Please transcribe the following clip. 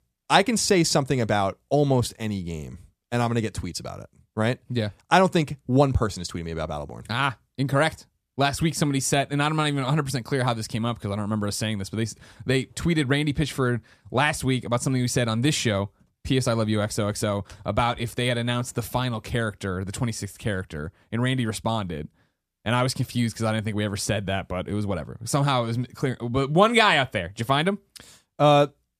i can say something about almost any game and i'm going to get tweets about it right yeah i don't think one person is tweeting me about battleborn ah incorrect last week somebody said and i'm not even 100% clear how this came up because i don't remember us saying this but they they tweeted randy pitchford last week about something we said on this show psi love you xoxo about if they had announced the final character the 26th character and randy responded and I was confused because I didn't think we ever said that, but it was whatever. Somehow it was clear. But one guy out there. Did you find him? Uh,